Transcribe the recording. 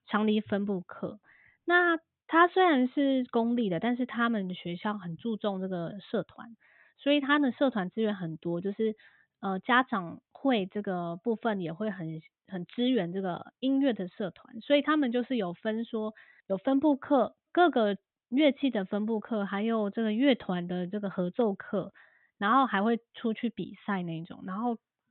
长离分布课。那他虽然是公立的，但是他们的学校很注重这个社团。所以他的社团资源很多，就是，呃，家长会这个部分也会很很支援这个音乐的社团。所以他们就是有分说有分布课，各个乐器的分布课，还有这个乐团的这个合奏课，然后还会出去比赛那种。然后